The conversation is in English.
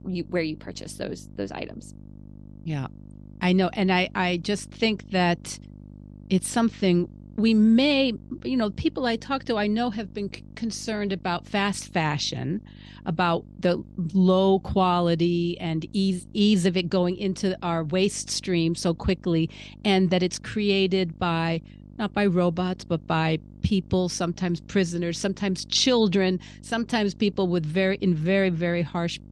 you where you purchase those those items. Yeah, I know, and I I just think that it's something we may you know people i talk to i know have been c- concerned about fast fashion about the low quality and ease ease of it going into our waste stream so quickly and that it's created by not by robots but by people sometimes prisoners sometimes children sometimes people with very in very very harsh